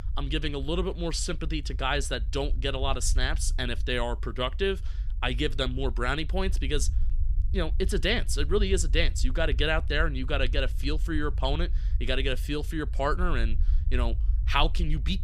I'm giving a little bit more sympathy to guys that don't get a lot of snaps, and if they are productive, I give them more brownie points because you know it's a dance it really is a dance you got to get out there and you got to get a feel for your opponent you got to get a feel for your partner and you know how can you beat